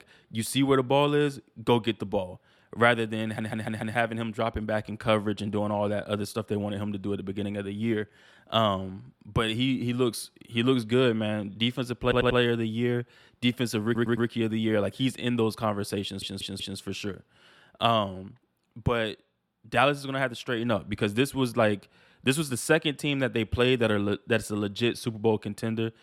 you see where the ball is, go get the ball, rather than having him dropping back in coverage and doing all that other stuff they wanted him to do at the beginning of the year. Um, but he he looks he looks good, man. Defensive Player of the Year, Defensive Rookie of the Year. Like he's in those conversations for sure. Um, but Dallas is gonna have to straighten up because this was like. This was the second team that they played that are le- that's a legit Super Bowl contender.